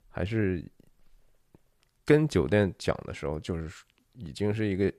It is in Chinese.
还是跟酒店讲的时候就是。已经是一个